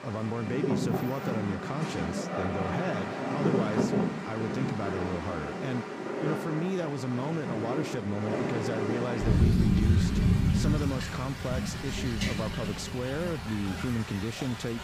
of unborn babies so if you want that on your conscience then go ahead otherwise i would think about it a little harder and you know for me that was a moment a watershed moment because i realized that we'd reduced some of the most complex issues of our public square the human condition to